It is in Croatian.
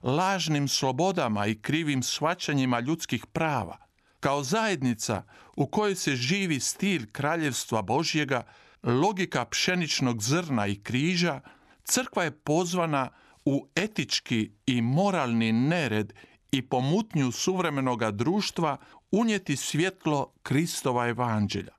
lažnim slobodama i krivim svačanjima ljudskih prava. Kao zajednica u kojoj se živi stil kraljevstva Božjega, logika pšeničnog zrna i križa, crkva je pozvana u etički i moralni nered i pomutnju suvremenoga društva unijeti svjetlo Kristova evanđelja.